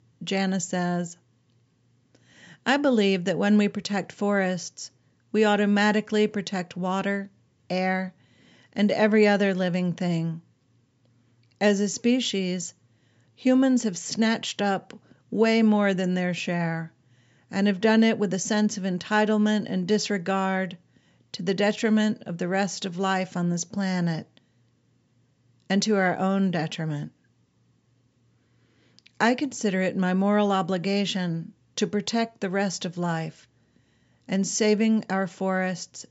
Janice says, I believe that when we protect forests, we automatically protect water, air, and every other living thing. As a species, humans have snatched up way more than their share and have done it with a sense of entitlement and disregard to the detriment of the rest of life on this planet and to our own detriment. I consider it my moral obligation to protect the rest of life, and saving our forests